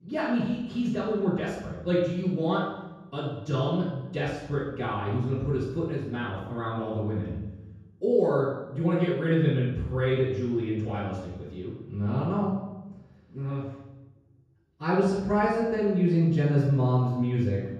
yeah i mean he he's definitely more desperate like do you want a dumb desperate guy who's going to put his foot in his mouth around all the women or do you want to get rid of him and pray that julie and twyla stick with you no no I was surprised at them using Jenna's mom's music